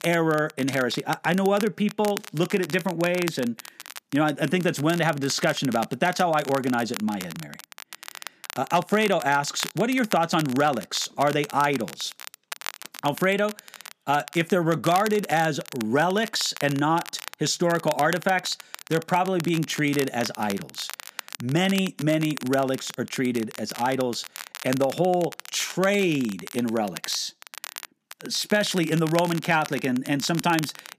error and heresy I, I know other people look at it different ways and you know I, I think that's when to have a discussion about but that's how I organize it in my head Mary uh, Alfredo asks what are your thoughts on relics are they idols Alfredo uh, if they're regarded as relics and not historical artifacts they're probably being treated as idols many many relics are treated as idols. And the whole trade in relics, especially in the Roman Catholic and and sometimes